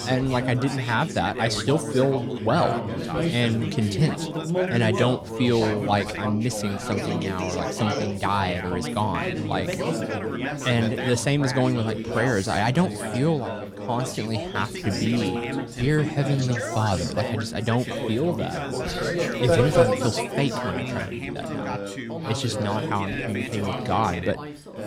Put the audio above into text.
And like I didn't have that. I still feel well and content. And I don't feel like I'm missing something now or like something died or is gone. Like and the same as going with like prayers. I, I don't feel like I constantly have to be dear heavenly father. Like I just I don't feel that. If anything, it feels fake when I try to do that now. It's just not how I'm communicating with God. But